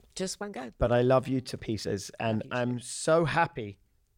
just won't go but i love you to pieces love and i'm too. so happy